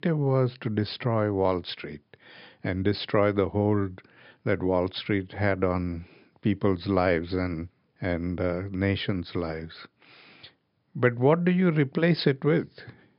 was to destroy Wall Street and destroy the hold that Wall Street had on people's lives and, and uh, nations' lives. But what do you replace it with?